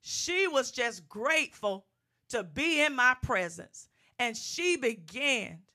She was just grateful to be in my presence, and she began